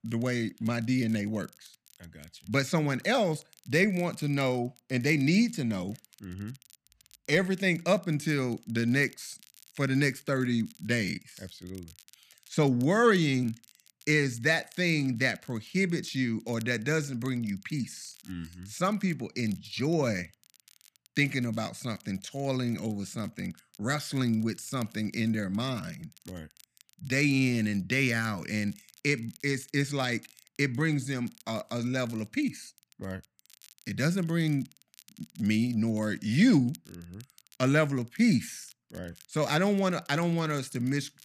the way my dna works i got you but someone else they want to know and they need to know mm-hmm. everything up until the next for the next 30 days absolutely so worrying is that thing that prohibits you or that doesn't bring you peace mm-hmm. some people enjoy thinking about something toiling over something wrestling with something in their mind right day in and day out and it it's it's like it brings them a, a level of peace right it doesn't bring me nor you mm-hmm. a level of peace right so I don't want I don't want us to mis uh,